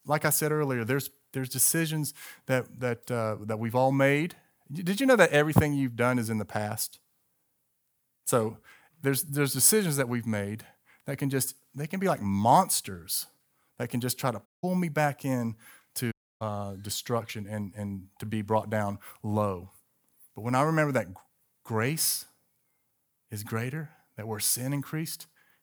like I said earlier, there's there's decisions that that uh, that we've all made. Did you know that everything you've done is in the past? So there's there's decisions that we've made that can just they can be like monsters that can just try to pull me back in into uh, destruction and and to be brought down low. But when I remember that. Grace is greater, that where sin increased,